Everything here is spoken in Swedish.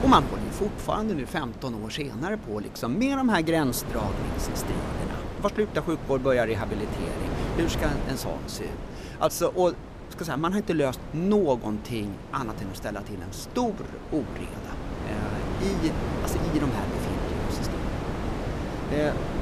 Och man håller ju fortfarande nu 15 år senare på liksom med de här gränsdragningsstriderna. Var slutar sjukvård, börjar rehabilitering. Hur ska en sån se ut? Alltså, och ska säga, man har inte löst någonting annat än att ställa till en stor oreda eh, i, alltså i de här befintliga systemen.